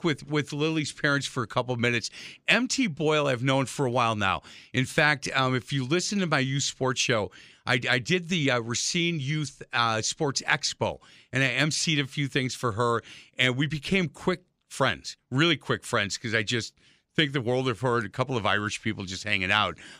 with with Lily's parents for a couple of minutes. Mt Boyle, I've known for a while now. In fact, um, if you listen to my youth sports show, I, I did the uh, Racine Youth uh, Sports Expo, and I emceed a few things for her, and we became quick friends, really quick friends, because I just think the world of her. And a couple of Irish people just hanging out.